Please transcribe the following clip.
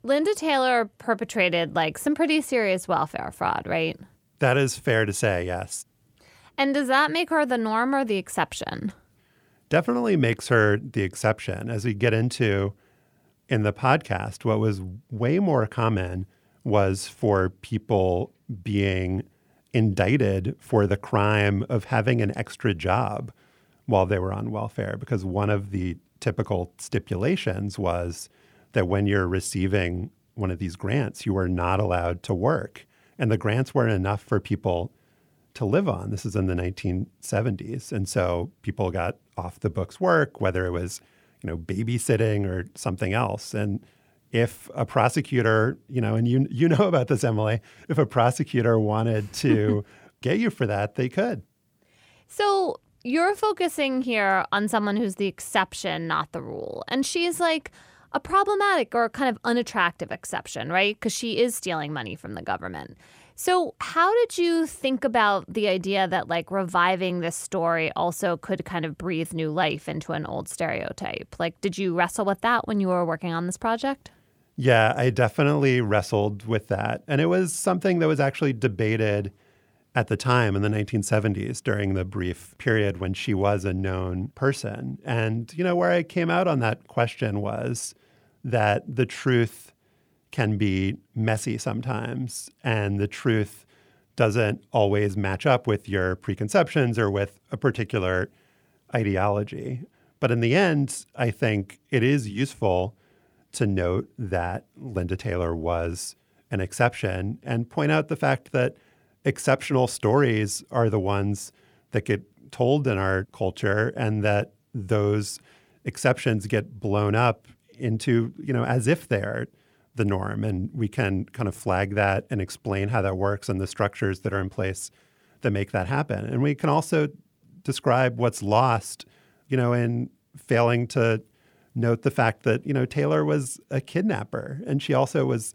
Linda Taylor perpetrated like some pretty serious welfare fraud, right? That is fair to say, yes. And does that make her the norm or the exception? Definitely makes her the exception. As we get into, in the podcast, what was way more common was for people being indicted for the crime of having an extra job while they were on welfare. Because one of the typical stipulations was that when you're receiving one of these grants, you are not allowed to work. And the grants weren't enough for people to live on. This is in the 1970s. And so people got off the books work, whether it was you know babysitting or something else and if a prosecutor, you know and you, you know about this Emily, if a prosecutor wanted to get you for that, they could. So, you're focusing here on someone who's the exception not the rule. And she's like a problematic or kind of unattractive exception, right? Cuz she is stealing money from the government. So how did you think about the idea that like reviving this story also could kind of breathe new life into an old stereotype? Like did you wrestle with that when you were working on this project? Yeah, I definitely wrestled with that. And it was something that was actually debated at the time in the 1970s during the brief period when she was a known person. And you know where I came out on that question was that the truth can be messy sometimes and the truth doesn't always match up with your preconceptions or with a particular ideology but in the end i think it is useful to note that linda taylor was an exception and point out the fact that exceptional stories are the ones that get told in our culture and that those exceptions get blown up into you know as if they are the norm and we can kind of flag that and explain how that works and the structures that are in place that make that happen and we can also describe what's lost you know in failing to note the fact that you know taylor was a kidnapper and she also was